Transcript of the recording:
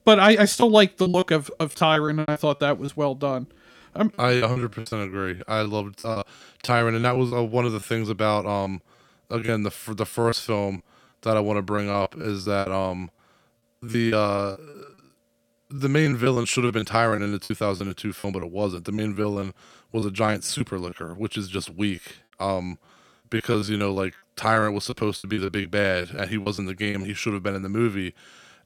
but I I still like the look of of Tyrant and I thought that was well done. I um, I 100% agree. I loved uh Tyrant and that was uh, one of the things about um again the f- the first film that I want to bring up is that um the, uh, the main villain should have been Tyrant in the 2002 film, but it wasn't. The main villain was a giant super liquor, which is just weak, um, because you know, like Tyrant was supposed to be the big bad, and he wasn't the game. He should have been in the movie,